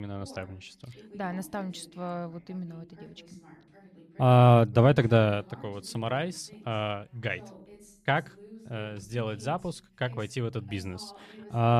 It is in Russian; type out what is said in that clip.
наставничество, да, наставничество вот именно у этой девочки: а, давай тогда такой вот саморайс гайд. Как? Сделать запуск, как войти в этот бизнес. А,